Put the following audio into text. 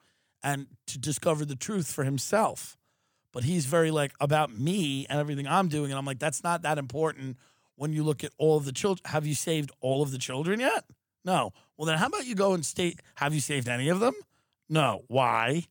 and to discover the truth for himself. But he's very like, About me and everything I'm doing. And I'm like, That's not that important when you look at all of the children. Have you saved all of the children yet? No. Well, then how about you go and state, Have you saved any of them? No. Why?